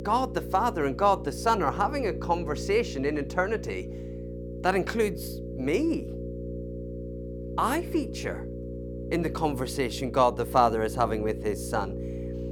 God the Father and God the Son are having a conversation in eternity that includes me. I feature in the conversation God the Father is having with his Son.